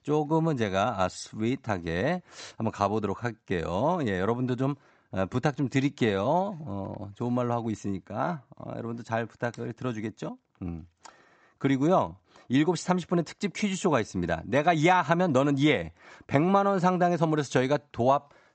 조금은 제가 아, 스윗하게 한번 가보도록 할게요. 예, 여러분도 좀 아, 부탁 좀 드릴게요 어, 좋은 말로 하고 있으니까 아, 여러분도 잘 부탁을 들어주겠죠 음. 그리고요 7시 30분에 특집 퀴즈쇼가 있습니다 내가 야 하면 너는 예 100만원 상당의 선물에서 저희가 도합